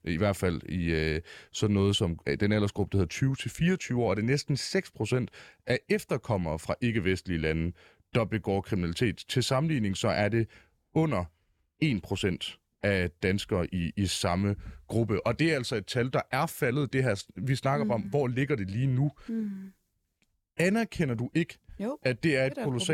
øh, i hvert fald i øh, sådan noget som øh, den aldersgruppe, der hedder 20-24 år, at det næsten 6% af efterkommere fra ikke-vestlige lande, der begår kriminalitet. Til sammenligning, så er det under 1% af danskere i, i samme gruppe. Og det er altså et tal, der er faldet. Det her, vi snakker mm. om, hvor ligger det lige nu? Mm anerkender du ikke, jo, at det er, det er et